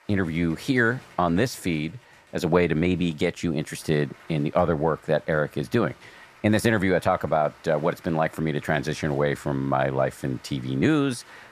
interview here on this feed as a way to maybe get you interested in the other work that Eric is doing. In this interview, I talk about uh, what it's been like for me to transition away from my life in TV news,